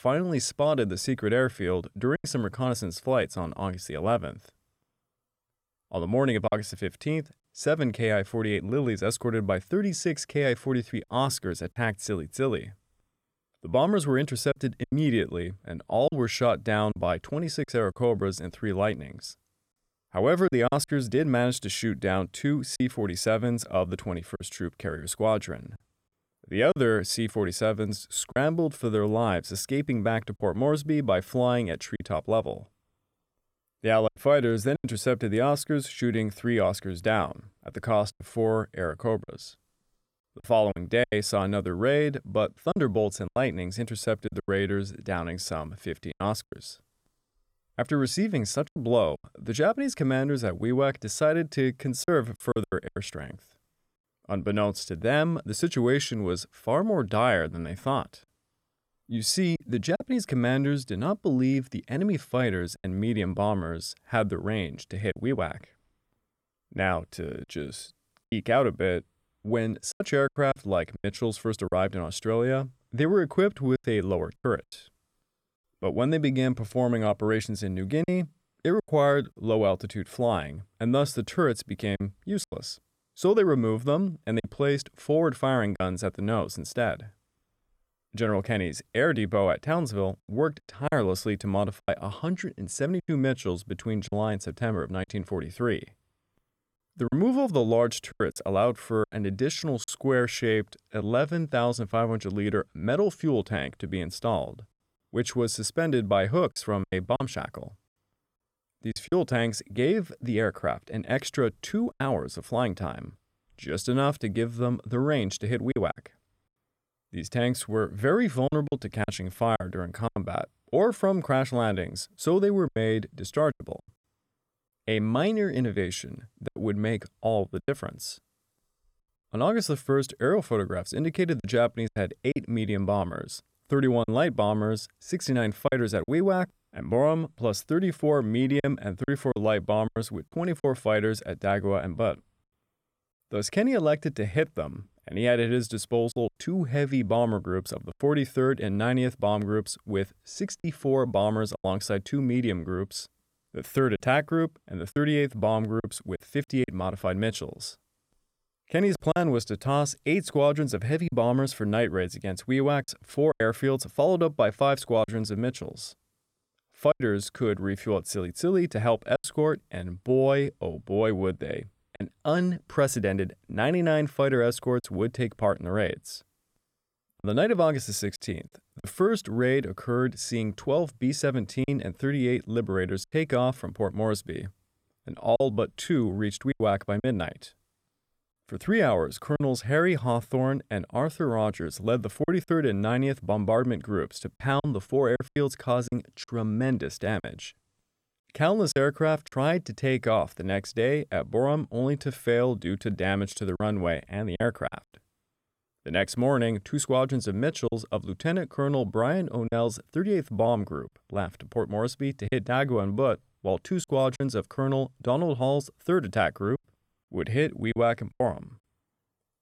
finally spotted the secret airfield during some reconnaissance flights on August 11th. On the morning of August 15th, 7KI48 Lilies escorted by 36KI43 Oscars attacked Zillizili. The bombers were intercepted immediately and all were shot down by 26 Air Cobras and 3 Lightnings. However, the Oscars did manage to shoot down two C 47s of the 21st Troop Carrier Squadron. The other C 47s scrambled for their lives, escaping back to Port Moresby by flying at treetop level. The Allied fighters then intercepted the Oscars, shooting three Oscars down, at the cost of four Aero Cobras. The following day saw another raid, but thunderbolts and lightnings intercepted the raiders, downing some 15 Oscars after receiving such a blow the japanese commanders at wewak decided to conserve further air strength unbeknownst to them the situation was far more dire than they thought you see the japanese commanders did not believe the enemy fighters and medium bombers had the range to hit wewak. now to just geek out a bit when such aircraft like mitchell's first arrived in australia they were equipped with a lower turret. But when they began performing operations in New Guinea, it required low altitude flying, and thus the turrets became useless. So they removed them and they placed forward firing guns at the nose instead. General Kenny's air depot at Townsville worked tirelessly to modify 172 Mitchells between July and September of 1943. The removal of the large turrets allowed for an additional square shaped 11,500 liter metal fuel tank to be installed. Which was suspended by hooks from a bomb shackle. These fuel tanks gave the aircraft an extra two hours of flying time, just enough to give them the range to hit Wewack. These tanks were very vulnerable to catching fire during combat or from crash landings, so they were made dischargeable. A minor innovation that would make all the difference. On August 1st, aerial photographs indicated the Japanese had eight medium bombers. 31 light bombers, 69 fighters at Wewak, and Borum, plus 34 medium and 34 light bombers with 24 fighters at Dagua and Butt. Thus Kenny elected to hit them, and he had at his disposal two heavy bomber groups of the 43rd and 90th bomb groups with 64 bombers alongside two medium groups, the third attack group, and the 38th bomb groups with 58 modified Mitchells kenny's plan was to toss eight squadrons of heavy bombers for night raids against weewak's four airfields followed up by five squadrons of mitchell's fighters could refuel at silly silly to help escort and boy oh boy would they an unprecedented 99 fighter escorts would take part in the raids on the night of august the 16th the first raid occurred seeing 12 b 17 and 38 liberators take off from port moresby and all but two reached weewak by midnight for three hours colonels harry hawthorne and arthur rogers led the 43rd and 90th bombardment groups to pound the four airfields causing tremendous damage countless aircraft tried to take off the next day at boreham only to fail due to damage to the runway and the aircraft the next morning two squadrons of mitchells of lieutenant colonel brian o'neill's 38th bomb group left port moresby to hit daguan but while two squadrons of colonel donald hall's 3rd attack group would hit Wewak and Borum.